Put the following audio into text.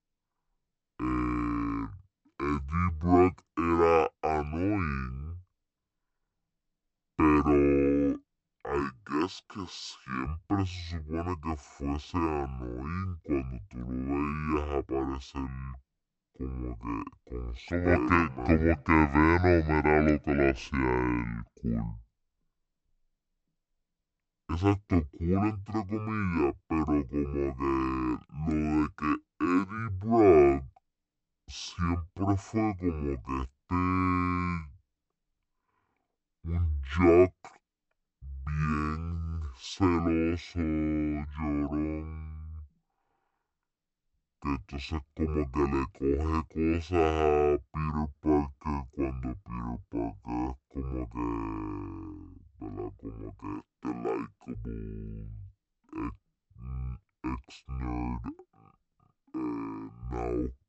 eh, Eddie Brock era annoying Pero I guess que siempre Se supone que fuese annoying Cuando tú lo veías aparecer como que, con como, que, como que Venom era lo que lo hacía el cool. Exacto, cool entre comillas, pero como que lo de que Eddie Brock siempre fue como que este, un jock bien celoso, llorón, que entonces como que le coge cosas a Peter Parker cuando Peter Parker es como que, ¿verdad? Como que este likable ex-nerd, eh, now